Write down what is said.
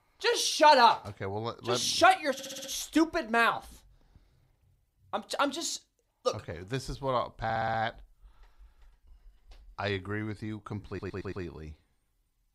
Just shut up. Okay. Well, let, just let, shut your stupid mouth. I'm I'm just look. Okay. This is what I'll, Pat. I agree with you completely.